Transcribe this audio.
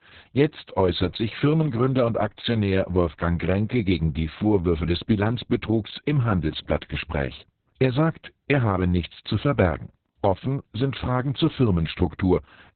Jetzt äußert sich Firmengründer und Aktionär Wolfgang Gränke gegen die Vorwürfe des Bilanzbetrugs im Handelsblattgespräch. Er sagt, er habe nichts zu verbergen. Offen sind Fragen zur Firmenstruktur,